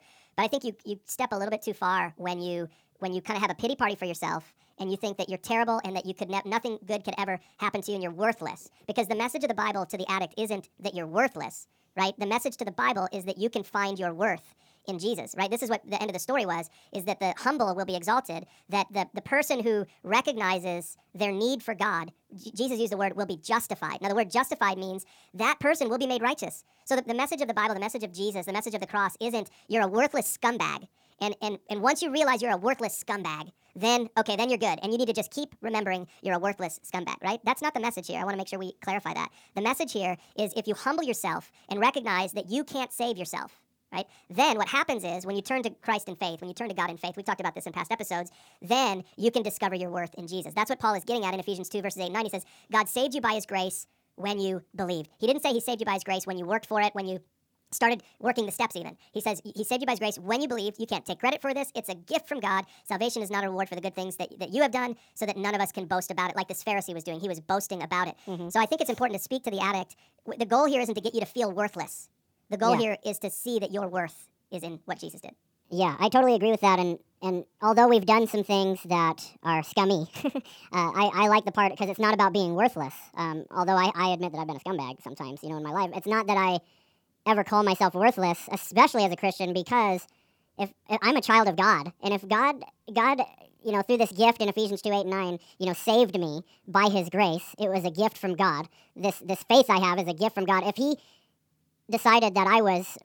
but I think you you step a little bit too far when you when you kind of have a pity party for yourself and you think that you're terrible and that you could ne- nothing good could ever happen to you and you're worthless. Because the message of the Bible to the addict isn't that you're worthless right the message to the bible is that you can find your worth in jesus right this is what the end of the story was is that the humble will be exalted that the, the person who recognizes their need for god J- jesus used the word will be justified now the word justified means that person will be made righteous so, the, the message of the Bible, the message of Jesus, the message of the cross isn't you're a worthless scumbag. And, and, and once you realize you're a worthless scumbag, then okay, then you're good. And you need to just keep remembering you're a worthless scumbag, right? That's not the message here. I want to make sure we clarify that. The message here is if you humble yourself and recognize that you can't save yourself, right? Then, what happens is when you turn to Christ in faith, when you turn to God in faith, we've talked about this in past episodes, then you can discover your worth in Jesus. That's what Paul is getting at in Ephesians 2, verses 8 and 9. He says, God saved you by his grace when you believed. He didn't say he saved you by his grace when you worked for it, when you started. Working the steps, even. He says he saved you by his grace when you believed. You can't take credit for this. It's a gift from God. Salvation is not a reward for the good things that, that you have done so that none of us can boast about it like this Pharisee was doing. He was boasting about it. Mm-hmm. So I think it's important to speak to the addict. The goal here isn't to get you to feel worthless, the goal yeah. here is to see that your worth is in what Jesus did. Yeah, I totally agree with that, and and although we've done some things that are scummy, uh, I I like the part because it's not about being worthless. Um, although I, I admit that I've been a scumbag sometimes, you know, in my life. It's not that I ever call myself worthless, especially as a Christian, because if, if I'm a child of God, and if God God you know through this gift in ephesians 2 8 and 9 you know saved me by his grace it was a gift from god this this faith i have is a gift from god if he decided that i was